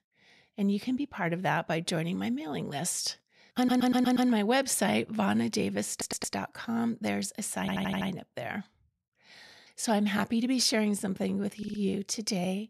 And you can be part of that by joining my mailing list. On my website, Vonadavis.com, there's a sign up there. So I'm happy to be sharing something with you today